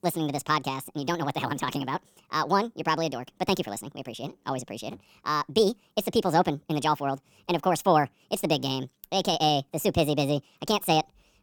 listening to this podcast and you don't know what the hell I'm talking about. Uh, one, you're probably a dork, but thank you for listening. We appreciate it, always appreciate it. Uh, B, it's the people's open in the Jolf world, and of course, four, it's the big game, aka the soup isy busy. I can't say it,